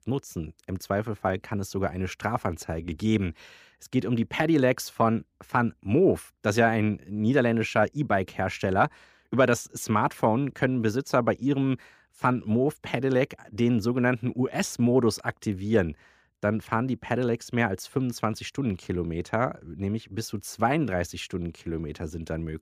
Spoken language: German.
nutzen. Im Zweifelfall kann es sogar eine Strafanzeige geben. Es geht um die Pedelecs von Van Moof, das ist ja ein niederländischer E-Bike-Hersteller. Über das Smartphone können Besitzer bei ihrem Van Moof Pedelec den sogenannten US-Modus aktivieren. Dann fahren die Pedelecs mehr als 25 Stundenkilometer, nämlich bis zu 32 Stundenkilometer sind dann